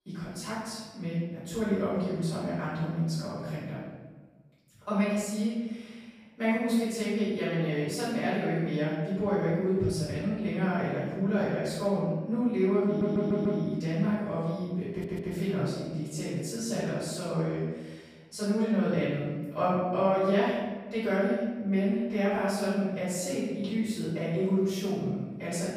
i kontakt med naturlige omgivelser og med andre mennesker omkring dig. Og man kan sige, man kunne måske tænke, jamen sådan er det jo ikke mere. Vi bor jo ikke ude på savannen længere, eller i huler, eller i skoven. Nu lever vi i Danmark, og vi befinder os i den digitale tidsalder, så, så nu er det noget andet. Og, og ja, det gør vi, men det er bare sådan, at set i lyset af evolutionen, altså